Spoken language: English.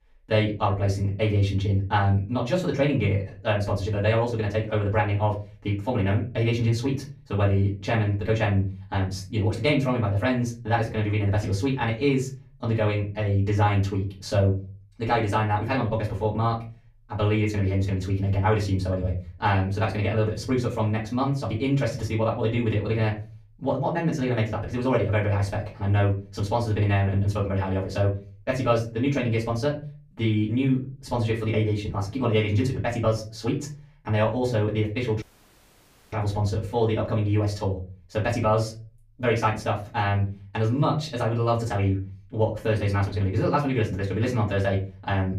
they are replacing Aviation Gin. Um, not just for the training gear um, sponsorship, though, they are also going to take over the branding of the formerly known Aviation Gin Suite so where the chairman, the co-chairman, um, you know, watch the games from, invite their friends, that is going to be renamed the betsy buzz suite and it is undergoing a design tweak. so the guy who designed that, we've had him on the podcast before, mark, i believe it's going to be him who's going to be tweaking it again, i would assume so anyway. Um, so that is going to get a little bit of spruce up from next month. so i will be interested to see what, that, what they do with it, what they're going to. What, what amendments are they going to make to that? Because it was already a very very high spec, and I know some sponsors have been in there and, and spoken very highly of it. So Betty Buzz, the new training gear sponsor, the new sponsorship for the aviation. So keep on at the aviation gin suite, the Betty Buzz suite, and they are also the official travel sponsor for the upcoming US tour. So Betty Buzz, very exciting stuff. Um, and as much as I would love to tell you what Thursday's announcement is going to be because that's when you'll be listening to this you'll be listening on Thursday um